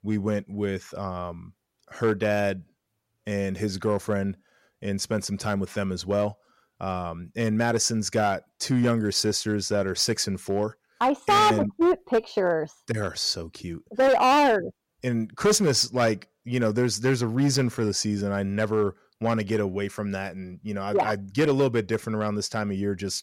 we went with um, her dad and his girlfriend and spent some time with them as well. Um, and Madison's got two younger sisters that are six and four. I saw the cute pictures. They are so cute. They are. And Christmas, like, you know, there's there's a reason for the season. I never Want to get away from that, and you know, I, yeah. I get a little bit different around this time of year, just